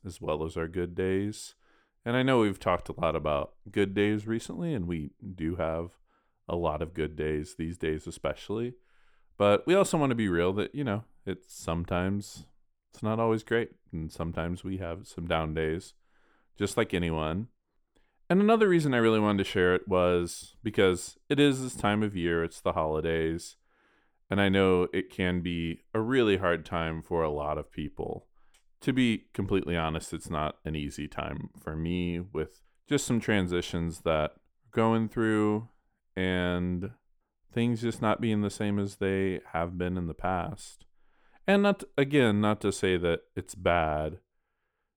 as well as our good days. And I know we've talked a lot about good days recently and we do have a lot of good days these days especially but we also want to be real that you know it's sometimes it's not always great and sometimes we have some down days just like anyone and another reason I really wanted to share it was because it is this time of year it's the holidays and I know it can be a really hard time for a lot of people to be completely honest it's not an easy time for me with just some transitions that are going through and things just not being the same as they have been in the past and not to, again not to say that it's bad